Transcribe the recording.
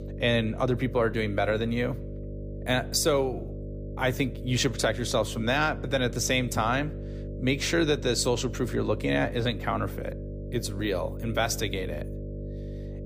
and other people are doing better than you. And so I think you should protect yourselves from that. But then at the same time, make sure that the social proof you're looking at isn't counterfeit. It's real. Investigate it.